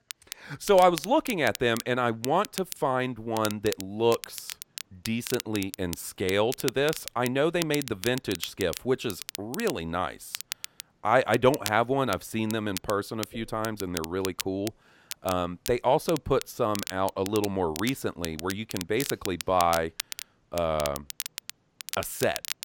So I was looking at them and I want to find one that looks decently in scale to this. I know they made the vintage skiff, which is really nice. I, I don't have one, I've seen them in person a few times and they're really cool. Um, they also put some out a little more recently where you can basically buy uh, a set